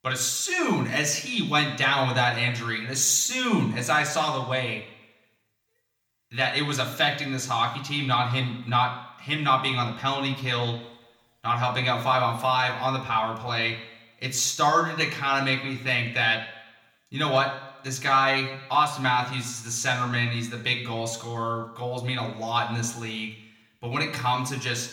but as soon as he went down with that injury and as soon as I saw the way that it was affecting this hockey team not him not him not being on the penalty kill not helping out 5 on 5 on the power play it started to kind of make me think that you know what this guy austin matthews is the centerman he's the big goal scorer goals mean a lot in this league but when it comes to just